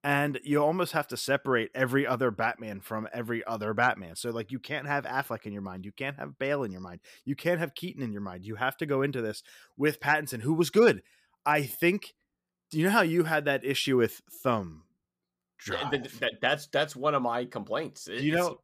and you almost have to separate every other Batman from every other Batman. So like you can't have Affleck in your mind, you can't have Bale in your mind, you can't have Keaton in your mind. You have to go into this with Pattinson, who was good. I think do you know how you had that issue with Thumb. That, that's that's one of my complaints it's, you know